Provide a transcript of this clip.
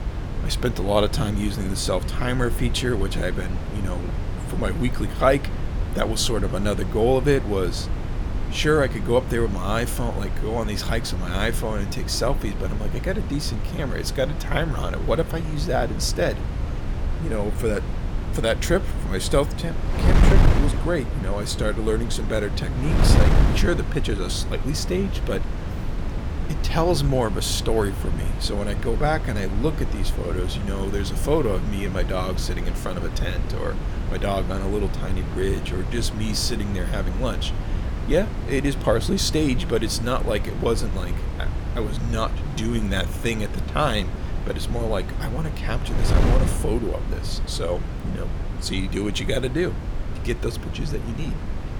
I spent a lot of time using the self-timer feature, which I've been, you know, for my weekly hike, that was sort of another goal of it was sure I could go up there with my iPhone like go on these hikes on my iPhone and take selfies, but I'm like, I got a decent camera. It's got a timer on it. What if I use that instead? You know, for that for that trip, for my stealth camp trip, it was great. You know, I started learning some better techniques. Like sure the pictures are slightly staged, but it tells more of a story for me. So when I go back and I look at these photos, you know, there's a photo of me and my dog sitting in front of a tent or my dog on a little tiny bridge or just me sitting there having lunch. Yeah, it is partially staged, but it's not like it wasn't like I was not doing that thing at the time, but it's more like I want to capture this. I want a photo of this. So, you know, see so you do what you gotta to do to get those pictures that you need.